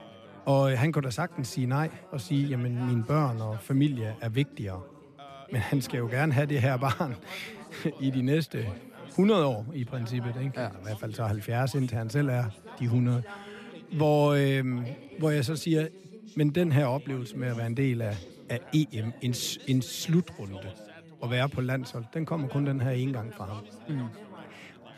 Og han kunne da sagtens sige nej og sige, jamen mine børn og familie er vigtigere. Men han skal jo gerne have det her barn i de næste 100 år i princippet, ikke? Ja. eller i hvert fald så 70 indtil han selv er de 100. Hvor... Øh, hvor jeg så siger, men den her oplevelse med at være en del af af EM, en, en slutrunde, og være på Landshold, den kommer kun den her en gang fra ham. Mm.